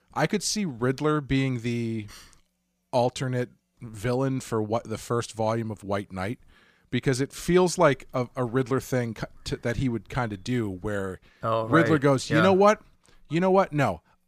I could see Riddler being the alternate villain for what the first volume of White Knight because it feels like a a Riddler thing that he would kind of do where Riddler goes, you know what, you know what, no.